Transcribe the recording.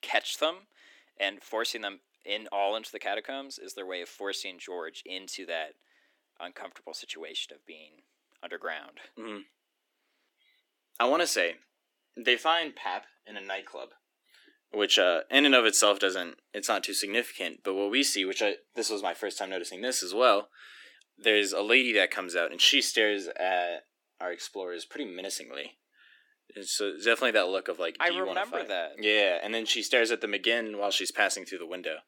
catch them and forcing them in all into the catacombs is their way of forcing George into that uncomfortable situation of being underground. Mm-hmm. I want to say they find Pap in a nightclub, which uh, in and of itself doesn't, it's not too significant. But what we see, which I this was my first time noticing this as well, there's a lady that comes out and she stares at our explorers pretty menacingly. And so it's definitely that look of like, do you want to Yeah. And then she stares at them again while she's passing through the window.